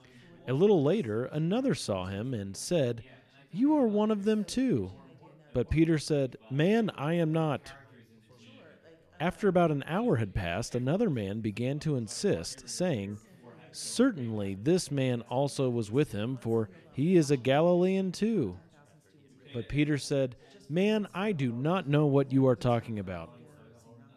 A little later, another saw him and said, You are one of them too. But Peter said, Man, I am not. After about an hour had passed, another man began to insist, saying, Certainly, this man also was with him, for he is a Galilean too. But Peter said, Man, I do not know what you are talking about.